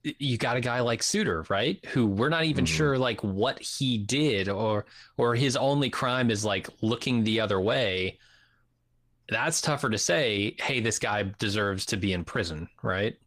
You got a guy like Suter, right? Who we're not even mm-hmm. sure like what he did, or or his only crime is like looking the other way. That's tougher to say. Hey, this guy deserves to be in prison, right?